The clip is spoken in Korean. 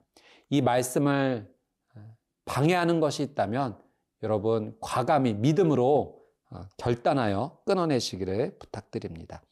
이 말씀을 방해하는 것이 있다면 여러분 과감히 믿음으로 결단하여 끊어내시기를 부탁드립니다.